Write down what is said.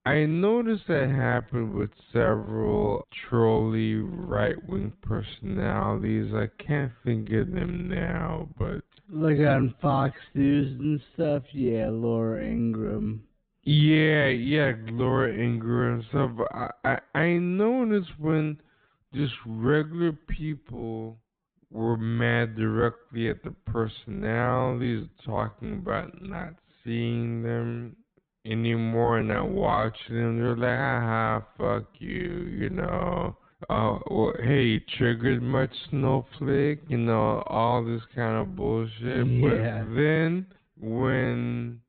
i noticed that happened with several trolley right-wing personalities i can't think of them now but like on fox news and stuff yeah laura ingram yeah yeah laura ingram and stuff I-, I i noticed when just regular people were mad directly at the personalities talking about not seeing them anymore and not watching them they're like haha fuck you you know oh uh, well, hey triggered much snowflake you know all this kind of bullshit yeah. but then when